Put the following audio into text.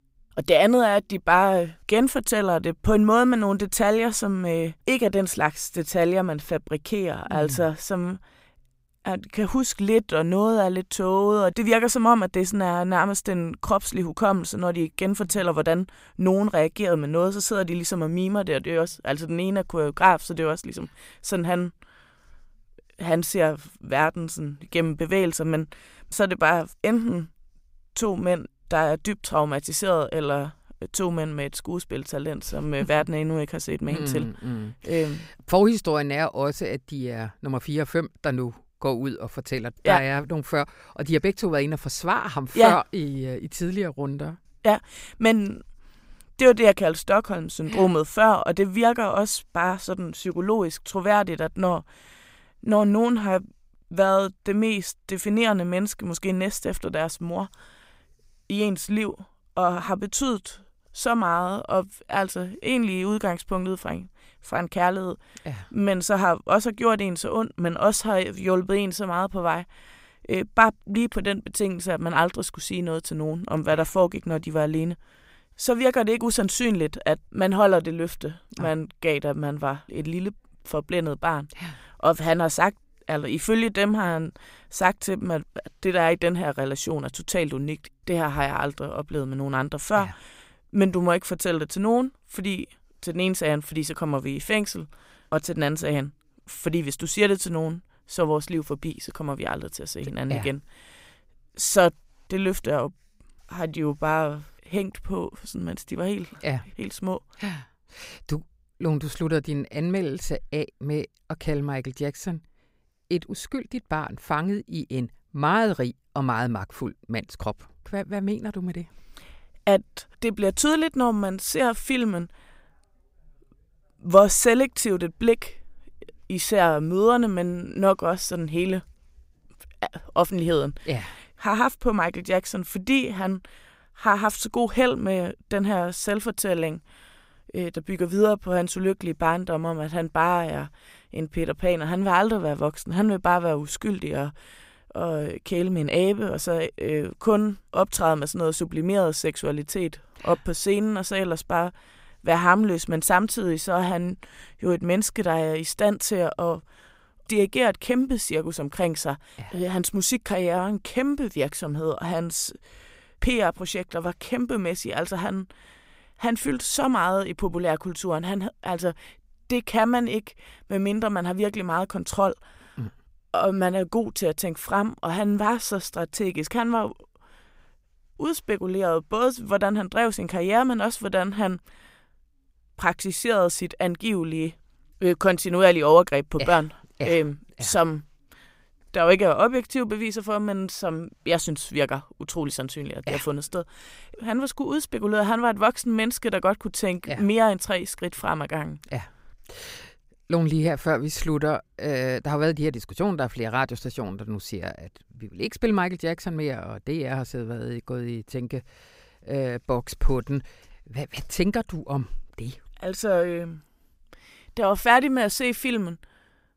Og det andet er, at de bare genfortæller det på en måde med nogle detaljer, som øh, ikke er den slags detaljer, man fabrikerer, mm. altså som er, kan huske lidt, og noget er lidt tåget, og det virker som om, at det sådan er nærmest en kropslig hukommelse, når de genfortæller, hvordan nogen reagerede med noget, så sidder de ligesom og mimer det, og det er også, altså den ene er koreograf, så det er også ligesom sådan, han han ser verden sådan, gennem bevægelser, men så er det bare enten to mænd, der er dybt traumatiseret, eller to mænd med et skuespiltalent, som verden endnu ikke har set med en til. Mm, mm. Øhm, Forhistorien er også, at de er nummer 4 og 5, der nu går ud og fortæller, at der ja. er nogen før. Og de har begge to været inde og forsvare ham før, ja. i, uh, i tidligere runder. Ja, men det var det, jeg kalder Stockholm-syndromet før, og det virker også bare sådan psykologisk troværdigt, at når når nogen har været det mest definerende menneske, måske næst efter deres mor, i ens liv, og har betydet så meget, og altså egentlig i udgangspunktet fra en kærlighed, ja. men så har også gjort en så ondt, men også har hjulpet en så meget på vej, bare lige på den betingelse, at man aldrig skulle sige noget til nogen om, hvad der foregik, når de var alene, så virker det ikke usandsynligt, at man holder det løfte, Nej. man gav, det, at man var et lille forblændet barn. Ja. Og han har sagt, eller ifølge dem har han sagt til dem, at det der er i den her relation er totalt unikt. Det her har jeg aldrig oplevet med nogen andre før. Ja. Men du må ikke fortælle det til nogen, fordi til den ene sagde han, fordi så kommer vi i fængsel. Og til den anden sagde han, fordi hvis du siger det til nogen, så er vores liv forbi, så kommer vi aldrig til at se hinanden ja. igen. Så det løfter op. har de jo bare hængt på, sådan, mens de var helt, ja. helt små. Ja. Du, Lone, du slutter din anmeldelse af med at kalde Michael Jackson et uskyldigt barn fanget i en meget rig og meget magtfuld mands krop. Hvad, mener du med det? At det bliver tydeligt, når man ser filmen, hvor selektivt et blik, især møderne, men nok også sådan hele offentligheden, ja. har haft på Michael Jackson, fordi han har haft så god held med den her selvfortælling, der bygger videre på hans ulykkelige barndom om, at han bare er en Peter Pan, og han vil aldrig være voksen. Han vil bare være uskyldig og, og kæle med en abe, og så øh, kun optræde med sådan noget sublimeret seksualitet op på scenen, og så ellers bare være hamløs, Men samtidig så er han jo et menneske, der er i stand til at dirigere et kæmpe cirkus omkring sig. Hans musikkarriere er en kæmpe virksomhed, og hans PR-projekter var kæmpemæssige. Altså han... Han fyldte så meget i populærkulturen, han, altså det kan man ikke, medmindre man har virkelig meget kontrol, mm. og man er god til at tænke frem, og han var så strategisk. Han var udspekuleret, både hvordan han drev sin karriere, men også hvordan han praktiserede sit angivelige øh, kontinuerlige overgreb på børn, yeah, yeah, øh, yeah. som... Der er jo ikke objektive objektiv beviser for, men som jeg synes virker utrolig sandsynligt, at det har ja. fundet sted. Han var sgu udspekuleret, han var et voksen menneske der godt kunne tænke ja. mere end tre skridt frem ad gangen. Ja. Lone lige her før vi slutter, der har været de her diskussioner, der er flere radiostationer der nu siger at vi vil ikke spille Michael Jackson mere og det er har siddet været gået i tænkeboks på den. Hvad, hvad tænker du om det? Altså det øh, der var færdig med at se filmen.